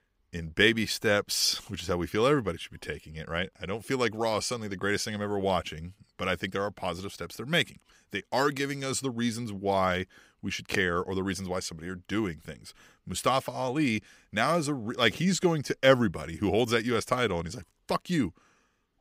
in baby steps, which is how we feel everybody should be taking it, right? I don't feel like raw is suddenly the greatest thing I'm ever watching, but I think there are positive steps they're making. They are giving us the reasons why we should care, or the reasons why somebody are doing things. Mustafa Ali now is a re- like he's going to everybody who holds that U.S. title, and he's like, "Fuck you,